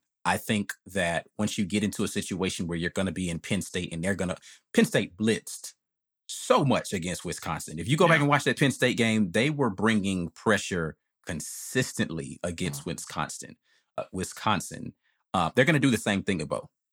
I think that once you get into a situation where you're going to be in Penn State and they're going to Penn State blitzed. So much against Wisconsin. If you go yeah. back and watch that Penn State game, they were bringing pressure consistently against oh. Wisconsin. Uh, Wisconsin, uh, they're going to do the same thing, to Bo.